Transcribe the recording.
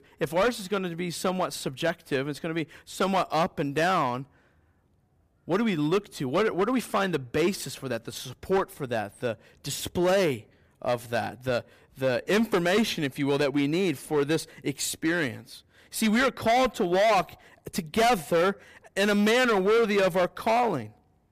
if ours is going to be somewhat subjective, it's going to be somewhat up and down, what do we look to? What where do we find the basis for that, the support for that, the display of that, the, the information, if you will, that we need for this experience? See, we are called to walk together in a manner worthy of our calling